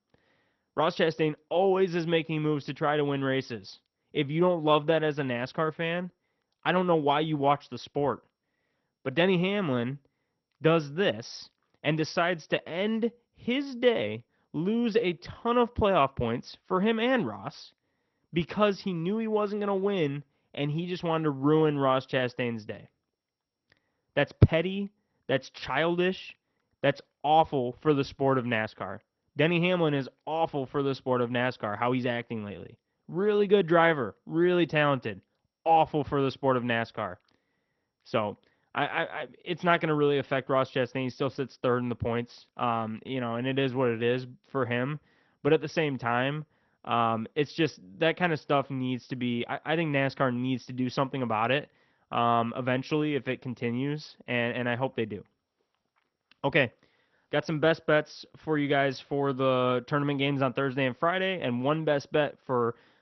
Ross Chastain always is making moves to try to win races. If you don't love that as a NASCAR fan, I don't know why you watch the sport. But Denny Hamlin does this and decides to end his day, lose a ton of playoff points for him and Ross because he knew he wasn't going to win and he just wanted to ruin Ross Chastain's day. That's petty. That's childish. That's awful for the sport of NASCAR. Denny Hamlin is awful for the sport of NASCAR, how he's acting lately. Really good driver, really talented. Awful for the sport of NASCAR. So. I, I, it's not going to really affect Ross Chastain. He still sits third in the points, um, you know, and it is what it is for him. But at the same time, um, it's just that kind of stuff needs to be. I, I think NASCAR needs to do something about it um, eventually if it continues, and and I hope they do. Okay, got some best bets for you guys for the tournament games on Thursday and Friday, and one best bet for